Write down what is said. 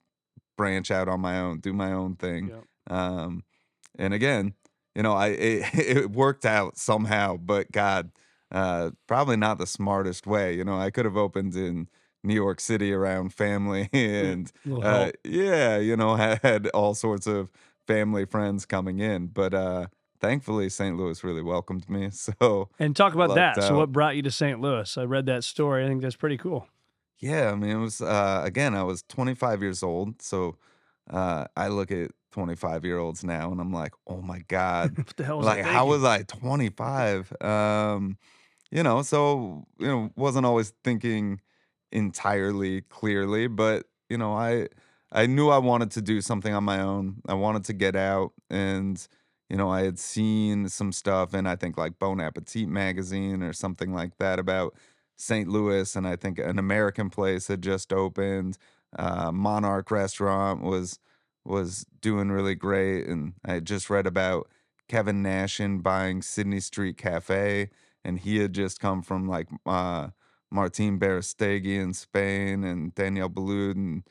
branch out on my own, do my own thing. Yeah. Um, and again, you know, I it, it worked out somehow, but God, uh probably not the smartest way. You know, I could have opened in New York City around family and uh, yeah, you know, had all sorts of family friends coming in. But uh thankfully, St. Louis really welcomed me. So and talk about that. Out. So what brought you to St. Louis? I read that story. I think that's pretty cool. Yeah, I mean, it was uh, again. I was 25 years old, so uh, I look at 25 year olds now, and I'm like, "Oh my god!" what the hell was like, I how was I 25? Um, you know, so you know, wasn't always thinking entirely clearly, but you know, I I knew I wanted to do something on my own. I wanted to get out, and you know, I had seen some stuff, in, I think like Bon Appetit magazine or something like that about. St. Louis, and I think an American place had just opened. Uh, Monarch Restaurant was was doing really great. And I had just read about Kevin Nash and buying Sydney Street Cafe. And he had just come from like uh, Martin Baristegui in Spain and Daniel Belude in